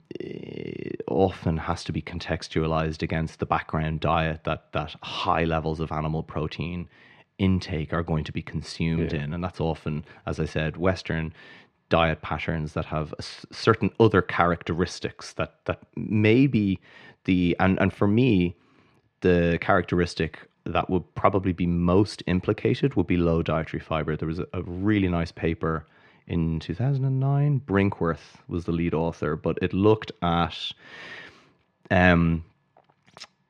it, often has to be contextualized against the background diet that that high levels of animal protein intake are going to be consumed yeah. in, and that's often, as I said, Western diet patterns that have certain other characteristics that, that may be the, and, and for me, the characteristic that would probably be most implicated would be low dietary fiber. There was a, a really nice paper in 2009, Brinkworth was the lead author, but it looked at um,